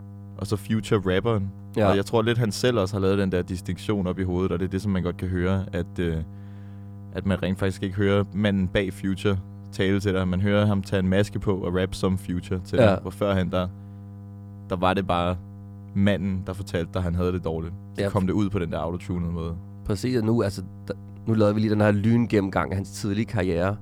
og så future-rapperen. Ja. Og jeg tror lidt, han selv også har lavet den der distinktion op i hovedet. Og det er det, som man godt kan høre, at, øh, at man rent faktisk ikke hører manden bag future talte til dig, man hører ham tage en maske på og rap som Future til ja. dig. før der, der var det bare manden, der fortalte, at han havde det dårligt. Det ja. kom det ud på den der autotunede måde Præcis nu, altså, nu lavede vi lige den her lyn gennemgang af hans tidlige karriere,